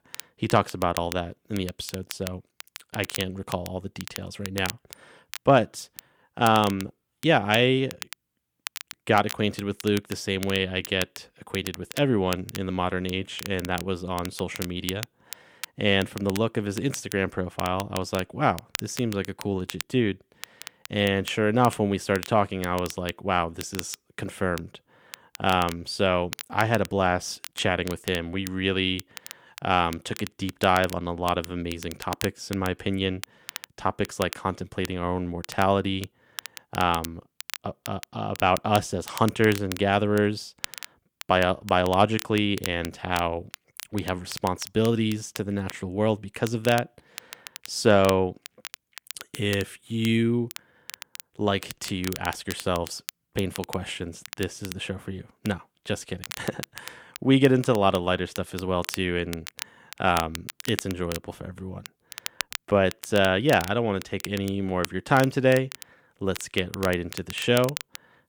He talks about all that in the episode. So I can't recall all the details right now. But um, yeah, I got acquainted with Luke the same way I get acquainted with everyone in the modern age. And that was on social media. And from the look of his Instagram profile, I was like, wow, this seems like a cool, legit dude. And sure enough, when we started talking, I was like, wow, this is confirmed. Um, so I had a blast chatting with him. We really um, took a deep dive on a lot of amazing topics, in my opinion. Topics like contemplating our own mortality, um, a- a- about us as hunters and gatherers bio- biologically, and how we have responsibilities to the natural world because of that. So if you. Like to ask yourselves painful questions. This is the show for you. No, just kidding. we get into a lot of lighter stuff as well, too, and um, it's enjoyable for everyone. But uh, yeah, I don't want to take any more of your time today. Let's get right into the show.